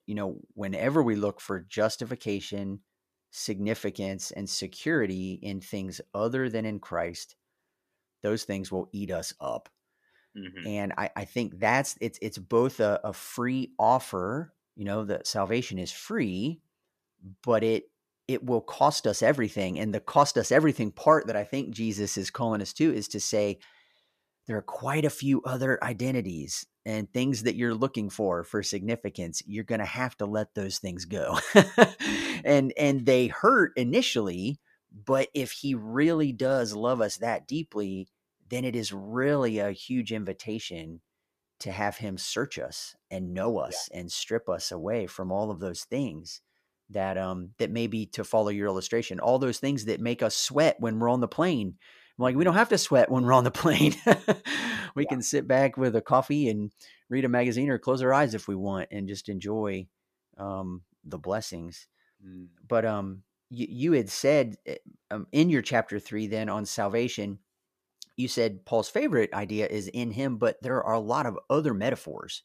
you know whenever we look for justification significance and security in things other than in Christ those things will eat us up mm-hmm. and I, I think that's it's it's both a, a free offer you know that salvation is free but it it will cost us everything and the cost us everything part that I think Jesus is calling us to is to say, there are quite a few other identities and things that you're looking for for significance you're going to have to let those things go mm-hmm. and and they hurt initially but if he really does love us that deeply then it is really a huge invitation to have him search us and know us yeah. and strip us away from all of those things that um that maybe to follow your illustration all those things that make us sweat when we're on the plane I'm like, we don't have to sweat when we're on the plane. we yeah. can sit back with a coffee and read a magazine or close our eyes if we want and just enjoy um, the blessings. Mm. But um, you, you had said um, in your chapter three, then on salvation, you said Paul's favorite idea is in him, but there are a lot of other metaphors